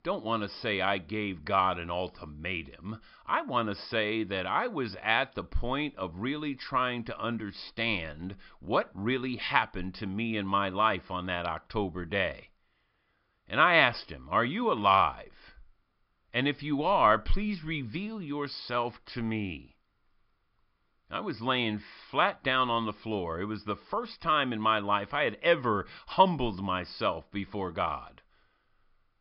don't want to say I gave God an ultimatum. I want to say that I was at the point of really trying to understand what really happened to me in my life on that October day. And I asked him, are you alive? And if you are, please reveal yourself to me. I was laying flat down on the floor. It was the first time in my life I had ever humbled myself before God.